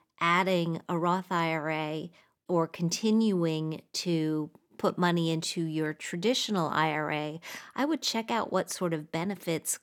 adding a Roth IRA or continuing to put money into your traditional IRA, I would check out what sort of benefits